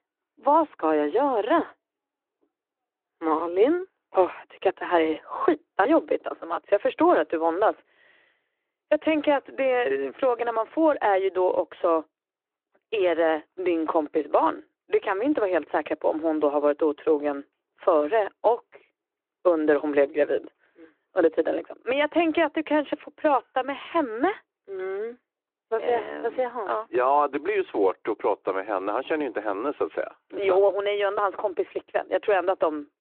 Vad ska jag göra? Malin? Oh, jag tycker att det här är skitjobbigt alltså Mats. Jag förstår att du våndas. Jag tänker att frågan man får är ju då också, är det din kompis barn? Det kan vi inte vara helt säkra på om hon då har varit otrogen före och under hon blev gravid. Mm. Under tiden liksom. Men jag tänker att du kanske får prata med henne. Mm. Vad säger um, han? Ja. ja det blir ju svårt att prata med henne, han känner ju inte henne så att säga. Så. Jo hon är ju ändå hans kompis flickvän, jag tror ändå att de...